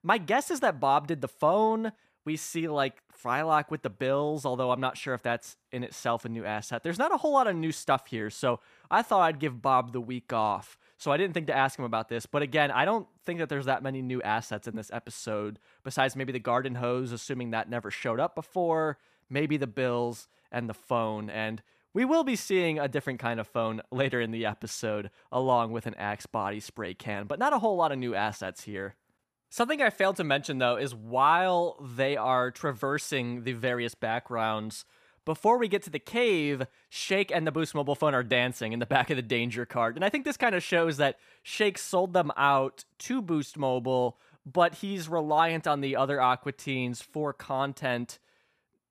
my guess is that Bob did the phone. We see like Frylock with the bills, although I'm not sure if that's in itself a new asset. There's not a whole lot of new stuff here, so I thought I'd give Bob the week off. So I didn't think to ask him about this, but again, I don't think that there's that many new assets in this episode besides maybe the garden hose, assuming that never showed up before, maybe the bills and the phone and we will be seeing a different kind of phone later in the episode along with an Axe body spray can, but not a whole lot of new assets here. Something I failed to mention though is while they are traversing the various backgrounds before we get to the cave, Shake and the Boost Mobile phone are dancing in the back of the danger cart. And I think this kind of shows that Shake sold them out to Boost Mobile, but he's reliant on the other Aqua Teens for content.